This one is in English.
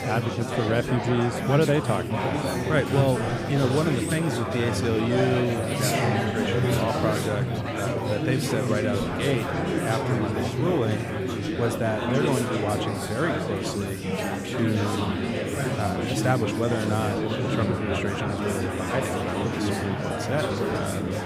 advocates for refugees, what are they talking about? Right. Well, you know, one of the things that the ACLU, the National Immigration Law Project, uh, that they've said right out of the gate after Monday's ruling, was that they're going to be watching very closely to uh, establish whether or not the Trump administration is really abiding by what the Supreme Court said. Um,